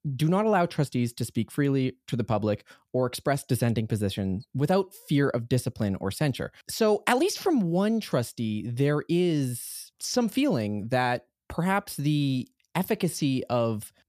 do not allow trustees to speak freely to the public or express dissenting positions without fear of discipline or censure so at least from one trustee there is some feeling that perhaps the efficacy of